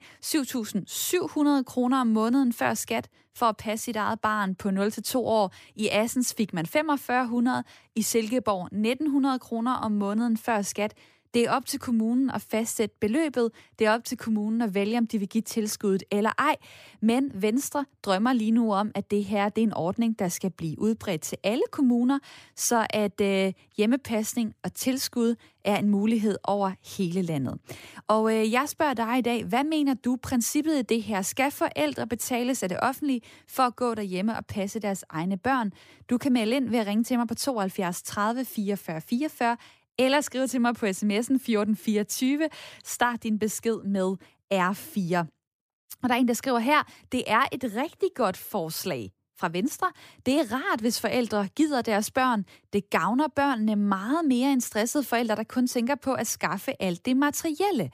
7.700 kroner om måneden før skat for at passe sit eget barn på 0-2 år. I Assens fik man 4.500, i Silkeborg 1.900 kroner om måneden før skat. Det er op til kommunen at fastsætte beløbet. Det er op til kommunen at vælge, om de vil give tilskuddet eller ej. Men Venstre drømmer lige nu om, at det her det er en ordning, der skal blive udbredt til alle kommuner, så at øh, hjemmepasning og tilskud er en mulighed over hele landet. Og øh, jeg spørger dig i dag, hvad mener du princippet i det her? Skal forældre betales af det offentlige for at gå derhjemme og passe deres egne børn? Du kan melde ind ved at ringe til mig på 72 30 44 44. Eller skriv til mig på sms'en 1424, start din besked med R4. Og der er en, der skriver her, det er et rigtig godt forslag. Fra venstre, det er rart, hvis forældre gider deres børn. Det gavner børnene meget mere end stressede forældre, der kun tænker på at skaffe alt det materielle.